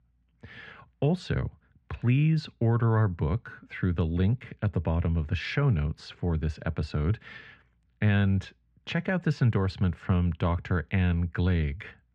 also please order our book through the link at the bottom of the show notes for this episode and check out this endorsement from dr anne gleig